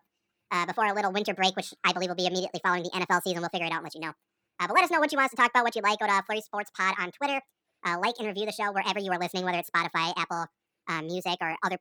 uh, before a little winter break, which I believe will be immediately following the NFL season. We'll figure it out and let you know. Uh, but let us know what you want us to talk about, what you like. Go to Flurry Sports Pod on Twitter. Uh, like and review the show wherever you are listening, whether it's Spotify, Apple uh, Music, or other